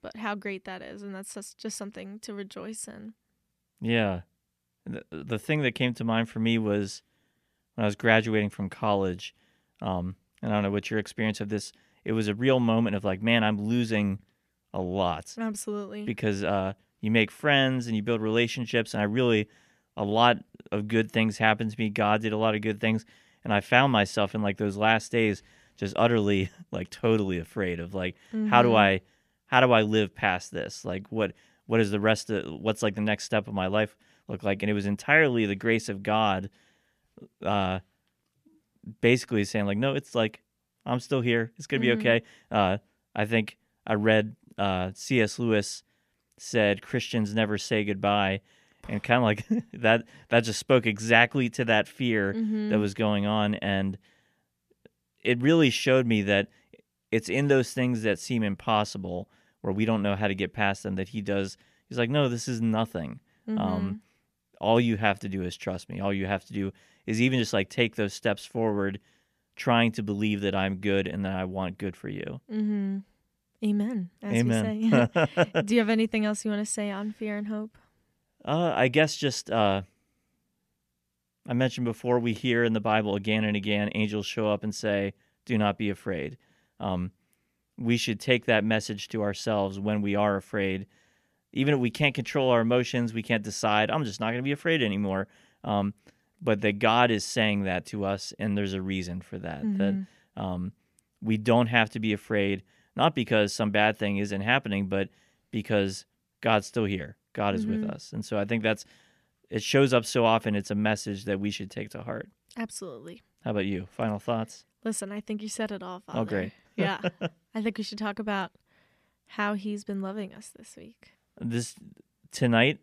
but how great that is and that's just something to rejoice in. yeah the thing that came to mind for me was when i was graduating from college um and i don't know what your experience of this it was a real moment of like man i'm losing a lot absolutely because uh, you make friends and you build relationships and i really. A lot of good things happened to me. God did a lot of good things, and I found myself in like those last days, just utterly, like totally afraid of like mm-hmm. how do I, how do I live past this? Like what, what is the rest of, what's like the next step of my life look like? And it was entirely the grace of God, uh, basically saying like no, it's like I'm still here. It's gonna be mm-hmm. okay. Uh, I think I read uh, C.S. Lewis said Christians never say goodbye. And kind of like that that just spoke exactly to that fear mm-hmm. that was going on, and it really showed me that it's in those things that seem impossible, where we don't know how to get past them that he does He's like, "No, this is nothing. Mm-hmm. Um, all you have to do is trust me. All you have to do is even just like take those steps forward, trying to believe that I'm good and that I want good for you. Mm-hmm. Amen. As Amen. We say. do you have anything else you want to say on fear and hope? Uh, I guess just, uh, I mentioned before, we hear in the Bible again and again angels show up and say, Do not be afraid. Um, we should take that message to ourselves when we are afraid. Even if we can't control our emotions, we can't decide, I'm just not going to be afraid anymore. Um, but that God is saying that to us, and there's a reason for that. Mm-hmm. That um, we don't have to be afraid, not because some bad thing isn't happening, but because God's still here. God is mm-hmm. with us, and so I think that's. It shows up so often. It's a message that we should take to heart. Absolutely. How about you? Final thoughts? Listen, I think you said it all. Father. Oh, great. yeah, I think we should talk about how He's been loving us this week. This tonight,